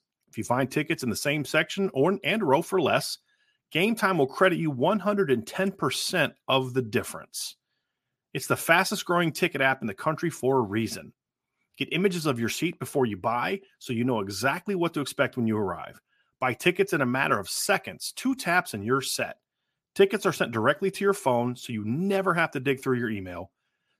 If you find tickets in the same section or and row for less, GameTime will credit you 110% of the difference. It's the fastest growing ticket app in the country for a reason. Get images of your seat before you buy so you know exactly what to expect when you arrive. Buy tickets in a matter of seconds, two taps and you're set. Tickets are sent directly to your phone so you never have to dig through your email.